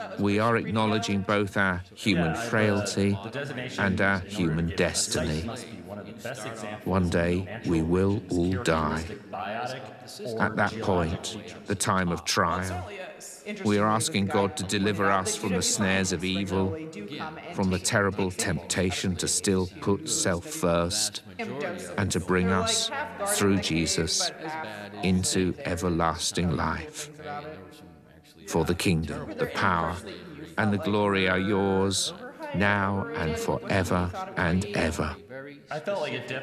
We are acknowledging both our human frailty and our human destiny. One day we will all die. At that point, the time of trial, we are asking God to deliver us from the snares of evil, from the terrible temptation to still put self first, and to bring us through Jesus. Into everlasting life. For the kingdom, the power, and the glory are yours now and forever and ever.